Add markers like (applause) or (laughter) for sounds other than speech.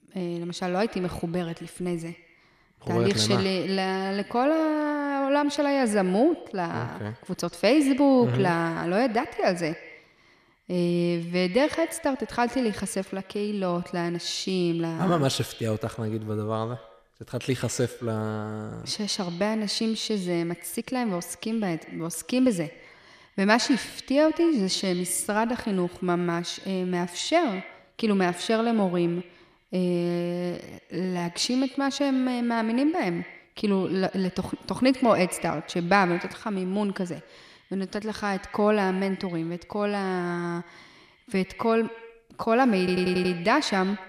למשל, לא הייתי מחוברת לפני זה. תהליך של... ל- לכל העולם של היזמות, לקבוצות okay. פייסבוק, mm-hmm. ל- לא ידעתי על זה. (laughs) ודרך הדסטארט התחלתי להיחשף לקהילות, לאנשים, מה ל... מה ממש הפתיע אותך, נגיד, בדבר הזה? שהתחלת להיחשף ל... שיש הרבה אנשים שזה מציק להם ועוסקים, בה, ועוסקים בזה. ומה שהפתיע אותי זה שמשרד החינוך ממש אה, מאפשר, כאילו, מאפשר למורים... להגשים את מה שהם מאמינים בהם. כאילו, לתוכנית כמו אדסטארט, שבאה ונותנת לך מימון כזה, ונותנת לך את כל המנטורים, ואת, כל, ה... ואת כל, כל המידע שם,